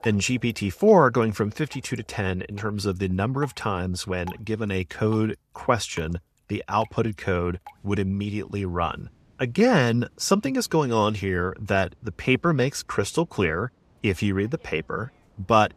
and gpt4 going from 52 to 10 in terms of the number of times when given a code question the outputted code would immediately run again something is going on here that the paper makes crystal clear if you read the paper but